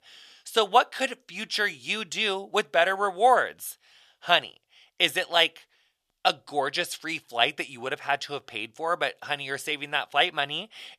So, what could future you do with better rewards? Honey, is it like a gorgeous free flight that you would have had to have paid for, but honey, you're saving that flight money.